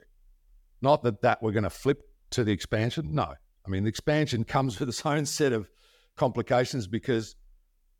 Not that that we're going to flip to the expansion. No. I mean, the expansion comes with its own set of complications because